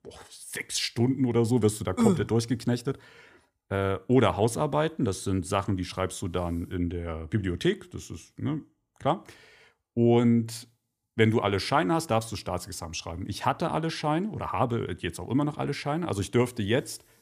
boah, sechs Stunden oder so, wirst du da komplett uh. durchgeknechtet. Äh, oder Hausarbeiten, das sind Sachen, die schreibst du dann in der Bibliothek. Das ist, ne? Und wenn du alle Scheine hast, darfst du Staatsexamen schreiben. Ich hatte alle Scheine oder habe jetzt auch immer noch alle Scheine. Also ich dürfte jetzt,